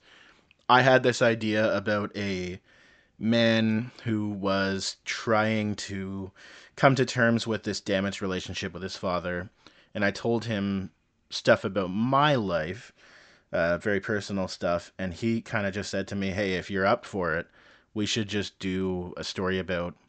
I had this idea about a Man who was trying to come to terms with this damaged relationship with his father, and I told him stuff about my life uh very personal stuff, and he kind of just said to me, "Hey, if you're up for it, we should just do a story about